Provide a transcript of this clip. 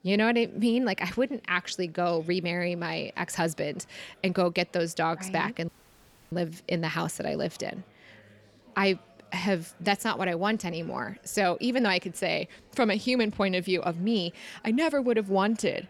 You know what I mean? Like I wouldn't actually go remarry my ex-husband and go get those dogs right. back and live in the house that I lived in. I have that's not what I want anymore. So even though I could say from a human point of view of me, I never would have wanted